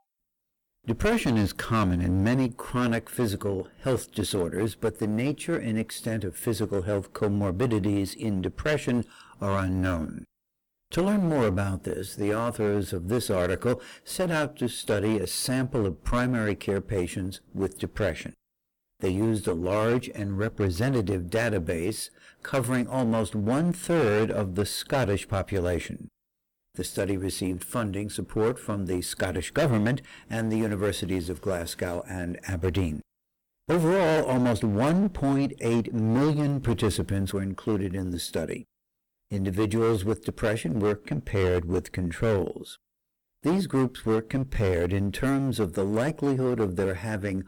Depression is common in many chronic physical health disorders, but the nature and extent of physical health comorbidities in depression are unknown. To learn more about this, the authors of this article set out to study a sample of primary care patients with depression. They used a large and representative database covering almost one-third of the Scottish population. The study received funding support from the Scottish Government and the Universities of Glasgow and Aberdeen. Overall, almost 1.8 million participants were included in the study. Individuals with depression were compared with controls. These groups were compared in terms of the likelihood of their having